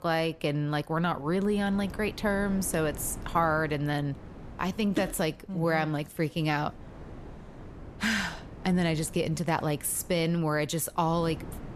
like, and like we're not really on like great terms, so it's hard. And then I think that's like where I'm like freaking out, and then I just get into that like spin where it just all like